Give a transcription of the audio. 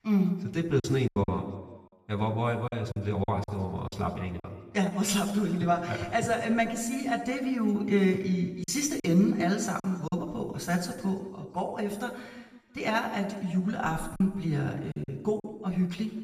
Så det er blevet sådan en, hvor... Ja, Hvor, hvor, hvor jeg sådan blev overrasket over, hvor, hvor slap jeg egentlig var. Ja, hvor slap du egentlig var. Ja. Altså, man kan sige, at det vi jo øh, i, i sidste ende alle sammen håber på og satser på og går efter, det er, at juleaften bliver øh, god og hyggelig